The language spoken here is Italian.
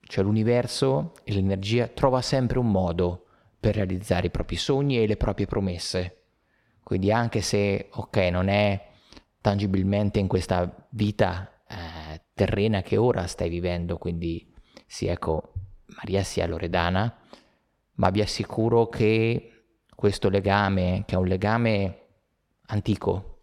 Cioè, l'universo e l'energia trova sempre un modo per realizzare i propri sogni e le proprie promesse. Quindi, anche se ok, non è tangibilmente in questa vita eh, terrena che ora stai vivendo, quindi, sia sì, Ecco Maria sia sì, Loredana, ma vi assicuro che questo legame, che è un legame antico,